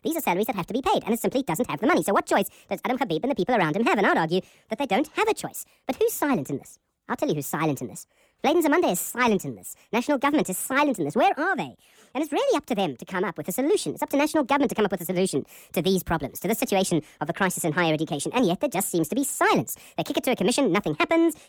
these are salaries that have to be paid, and it simply doesn't have the money. So what choice does Adam Khabib and the people around him have? And I'd argue that they don't have a choice. But who's silent in this? I'll tell you who's silent in this. Vladimir Zamunde is silent in this. National Government is silent in this. Where are they? And it's really up to them to come up with a solution it's up to national government to come up with a solution to these problems to the situation of the crisis in higher education and yet there just seems to be silence they kick it to a commission nothing happens